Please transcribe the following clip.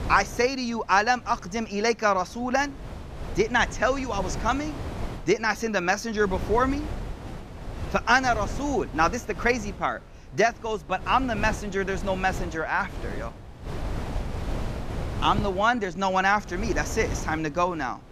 I say to you, Alam Akdim ilaika rasulan, didn't I tell you I was coming? Didn't I send a messenger before me? Now this is the crazy part. Death goes, but I'm the messenger, there's no messenger after, yo. I'm the one, there's no one after me. That's it, it's time to go now.